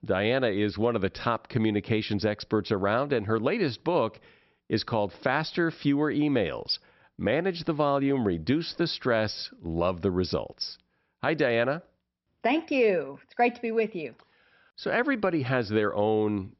Diana is one of the top communications experts around, and her latest book is called Faster, Fewer Emails Manage the Volume, Reduce the Stress, Love the Results. Hi, Diana. Thank you. It's great to be with you. So everybody has their own